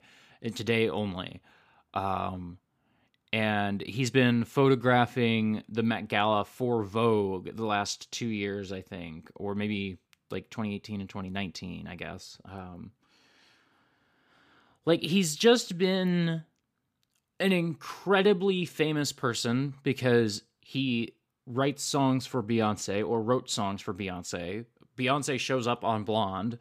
and today only. Um and he's been photographing the Met Gala for Vogue the last two years, I think, or maybe like twenty eighteen and twenty nineteen, I guess. Um like he's just been an incredibly famous person because he writes songs for Beyonce or wrote songs for Beyonce. Beyonce shows up on Blonde.